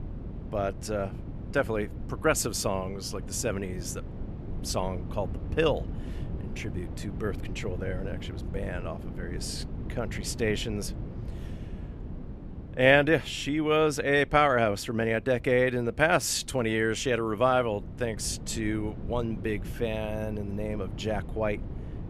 but uh, definitely progressive songs like the 70s the song called The Pill in tribute to birth control there and actually was banned off of various country stations. And she was a powerhouse for many a decade. In the past 20 years, she had a revival thanks to one big fan in the name of Jack White.